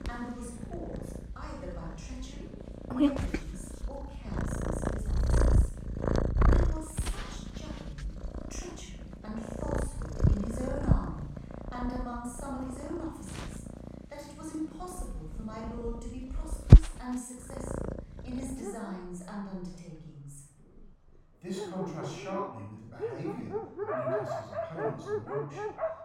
and was caused either by treachery, negligence, or carelessness of his officers. There was such juggling, treachery, and falsehood in his own army and among some of his own officers that it was impossible for my lord to be prosperous and successful in his designs and undertakings. This contrasts sharply with the behaviour of Newcastle's opponents in Yorkshire,